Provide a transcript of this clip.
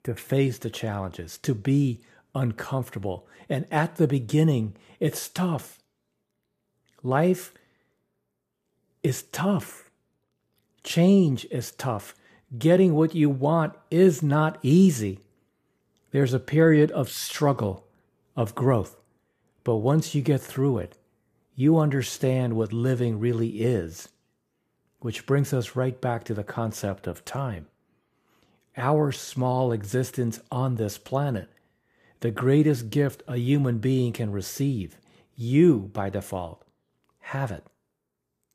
to face the challenges to be uncomfortable and at the beginning it's tough life is tough. Change is tough. Getting what you want is not easy. There's a period of struggle, of growth. But once you get through it, you understand what living really is, which brings us right back to the concept of time. Our small existence on this planet, the greatest gift a human being can receive, you by default have it.